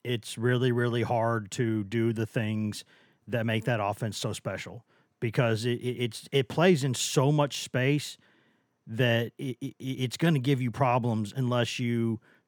it's really, really hard to do the things that make that offense so special. Because it it, it's, it plays in so much space that it, it, it's going to give you problems unless you